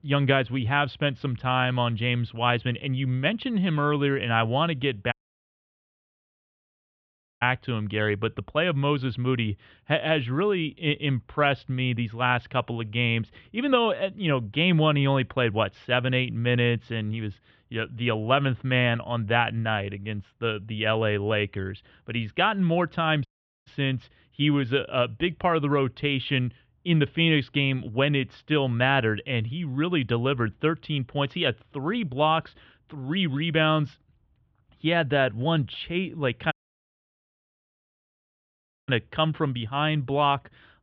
Young guys, we have spent some time on James Wiseman, and you mentioned him earlier, and I want to get back to him, Gary. But the play of Moses Moody ha- has really I- impressed me these last couple of games. Even though you know Game One, he only played what seven, eight minutes, and he was you know, the 11th man on that night against the the L.A. Lakers. But he's gotten more time since. He was a, a big part of the rotation in the Phoenix game when it still mattered and he really delivered 13 points he had 3 blocks 3 rebounds he had that one cha- like kind of come from behind block